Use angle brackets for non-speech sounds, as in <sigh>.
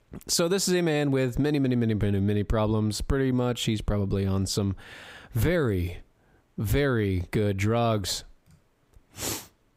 So this is a man with many, many, many, many, many problems. Pretty much, he's probably on some very, very good drugs. <laughs>